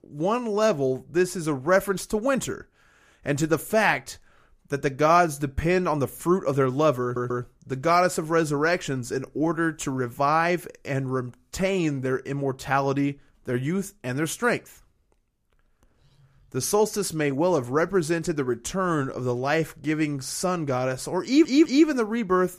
one level, this is a reference to winter and to the fact that the gods depend on the fruit of their lover, the goddess of resurrections, in order to revive and retain their immortality, their youth, and their strength. The solstice may well have represented the return of the life giving sun goddess, or even the rebirth